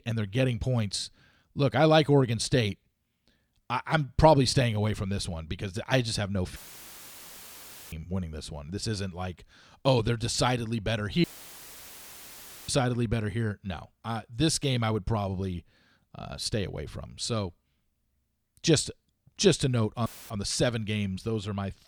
and they're getting points. Look, I like Oregon State. I'm probably staying away from this one because I just have no feel. team winning this one. This isn't like, oh, they're decidedly better here, decidedly better here. No, uh, this game I would probably uh, stay away from. So, just just a note on on the seven games. Those are my